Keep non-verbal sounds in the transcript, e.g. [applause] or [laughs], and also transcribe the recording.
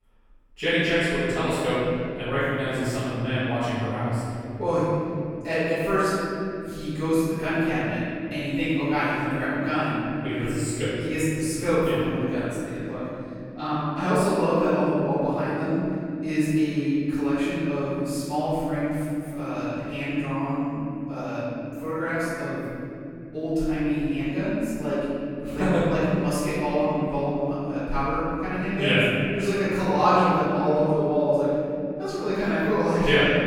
Jenny checks with a telescope and recognizes some of the men watching her house. Well, he, at, at first, he goes to the gun cabinet. And you think, oh God, he's gonna grab a gun. But he gets the scope. He gets the scope from yeah. one of the guns so they could look. Um, I also love that on the wall behind them is a collection of small framed, f- uh, hand-drawn uh, photographs of old-timey handguns, like like [laughs] like musket ball and ball and uh, powder kind of handguns. Yeah. There's like a collage of them all over the wall. It's Like that's really kind of cool, actually. Yeah.